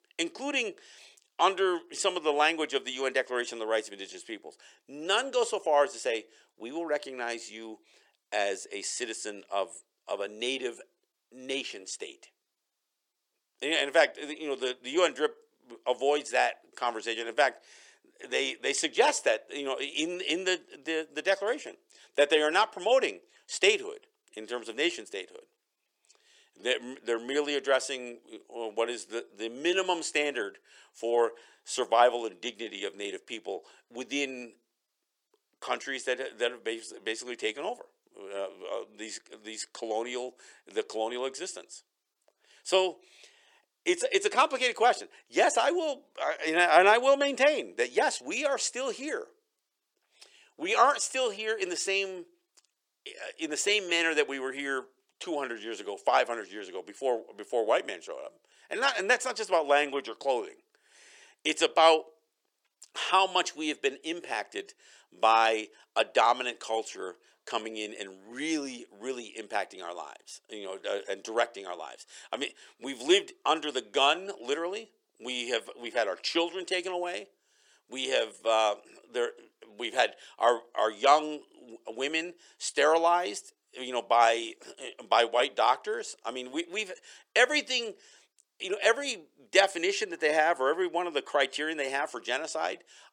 including under some of the language of the UN Declaration of the Rights of Indigenous Peoples, none go so far as to say, we will recognize you as a citizen of, of a native nation state. And in fact, you know, the, the UN DRIP avoids that conversation. In fact, they they suggest that you know in in the, the the declaration that they are not promoting statehood in terms of nation statehood they're, they're merely addressing what is the, the minimum standard for survival and dignity of native people within countries that that have bas- basically taken over uh, these these colonial the colonial existence so it's, it's a complicated question yes i will and i will maintain that yes we are still here we aren't still here in the same in the same manner that we were here 200 years ago 500 years ago before before white men showed up and not and that's not just about language or clothing it's about how much we have been impacted by a dominant culture Coming in and really, really impacting our lives, you know, uh, and directing our lives. I mean, we've lived under the gun, literally. We have, we've had our children taken away. We have, uh, there, we've had our our young w- women sterilized, you know, by by white doctors. I mean, we, we've everything, you know, every definition that they have, or every one of the criteria they have for genocide.